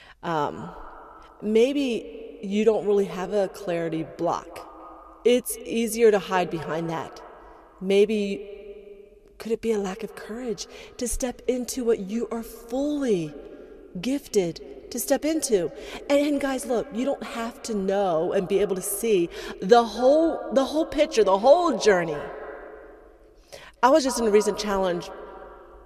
um maybe you don't really have a clarity block it's easier to hide behind that maybe could it be a lack of courage to step into what you are fully gifted to step into and guys look you don't have to know and be able to see the whole the whole picture the whole journey i was just in a recent challenge